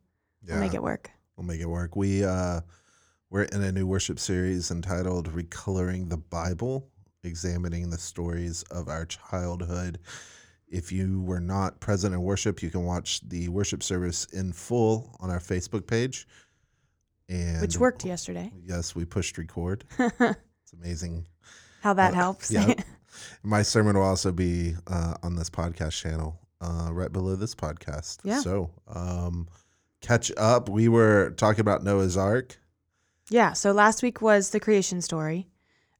we'll make it work we'll make it work we uh we're in a new worship series entitled recoloring the bible examining the stories of our childhood if you were not present in worship you can watch the worship service in full on our facebook page and which worked yesterday yes we pushed record it's amazing how that uh, helps yeah. my sermon will also be uh, on this podcast channel uh, right below this podcast yeah. so um, catch up we were talking about noah's ark yeah so last week was the creation story